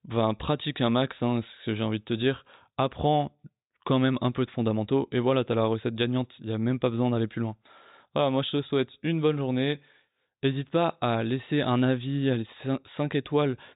va, enfin, pratique un max, hein, c'est ce que j'ai envie de te dire, apprends quand même un peu de fondamentaux, et voilà, t'as la recette gagnante, y a même pas besoin d'aller plus loin. Voilà, moi je te souhaite une bonne journée, n'hésite pas à laisser un avis, à laisser cinq étoiles,